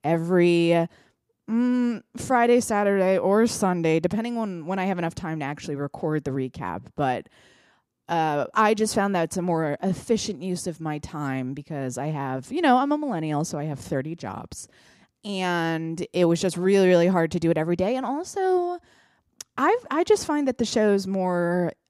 every. Mm, friday saturday or sunday depending on when i have enough time to actually record the recap but uh i just found that it's a more efficient use of my time because i have you know i'm a millennial so i have 30 jobs and it was just really really hard to do it every day and also i i just find that the show is more